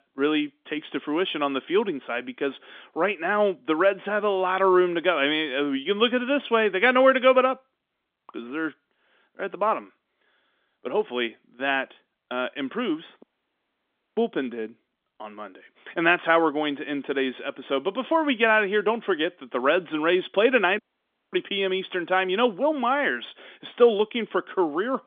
really takes to fruition on the fielding side because right now the reds have a lot of room to go i mean you can look at it this way they got nowhere to go but up because they're at the bottom but hopefully that uh, improves like bullpen did on monday and that's how we're going to end today's episode but before we get out of here don't forget that the reds and rays play tonight 6.40 p.m eastern time you know will myers is still looking for career